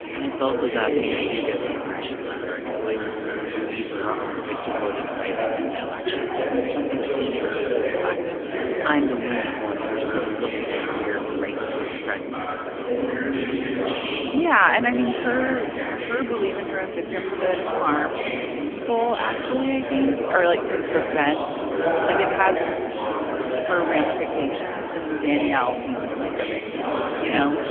and it's also that thing i do get the impression that erica like believes in her own victimhood in a way that danielle actually doesn't or something like ej really thinks the back of it i'm the wounded one and you're so lucky that i'm here gracing you with my presence and it's like okay relax yeah and i mean her her belief in her own victimhood harms people actually i think or like can prevent like it has steeper ramifications than danielle feeling like a victim you yeah. know